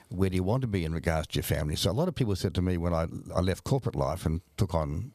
Where do you want to be in regards to your family? So a lot of people said to me when I, I left corporate life and took on